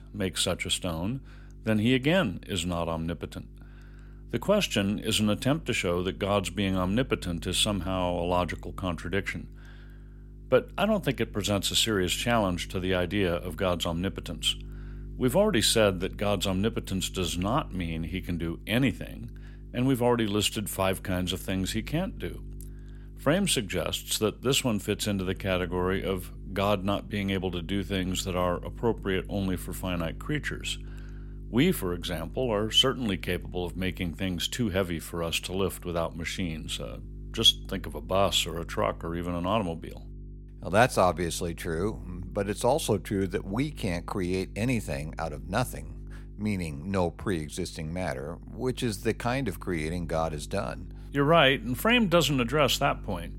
make such a stone, then he again is not omnipotent. The question is an attempt to show that God's being omnipotent is somehow a logical contradiction. But I don't think it presents a serious challenge to the idea of God's omnipotence. We've already said that God's omnipotence does not mean he can do anything, and we've already listed five kinds of things he can't do. Frame suggests that this one fits into the category of God not being able to do things that are appropriate only for finite creatures. We, for example, are certainly capable of making things too heavy for us to lift without machines. Uh, just think of a bus or a truck or even an automobile. Well, that's obviously true, but it's also true that we can't create anything out of nothing, meaning no pre existing matter, which is the kind of creating God has done. You're right, and Frame doesn't address that point.